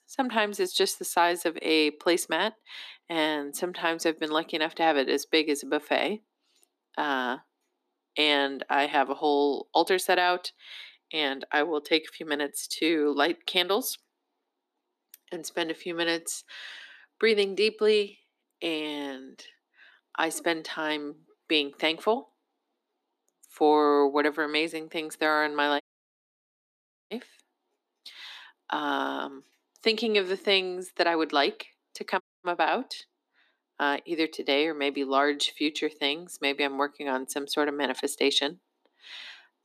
Sometimes it's just the size of a placemat and sometimes I've been lucky enough to have it as big as a buffet uh. And I have a whole altar set out, and I will take a few minutes to light candles and spend a few minutes breathing deeply. And I spend time being thankful for whatever amazing things there are in my life, um, thinking of the things that I would like to come about, uh, either today or maybe large future things. Maybe I'm working on some sort of manifestation.